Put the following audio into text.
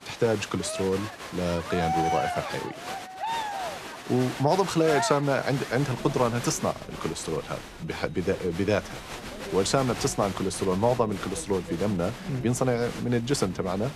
تحتاج كوليسترول للقيام بوظائفها الحيويه ومعظم خلايا اجسامنا عندها القدره انها تصنع الكوليسترول هذا بذاتها واجسامنا بتصنع الكوليسترول معظم الكوليسترول في دمنا بينصنع من الجسم تبعنا